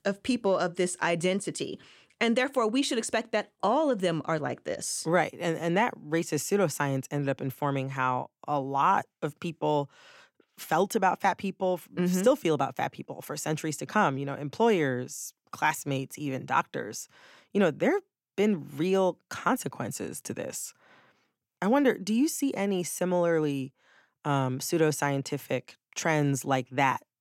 of people of this identity. And therefore, we should expect that all of them are like this. Right. And and that racist pseudoscience ended up informing how a lot of people felt about fat people, mm-hmm. still feel about fat people for centuries to come. You know, employers, classmates, even doctors. You know, there have been real consequences to this. I wonder, do you see any similarly um pseudoscientific trends like that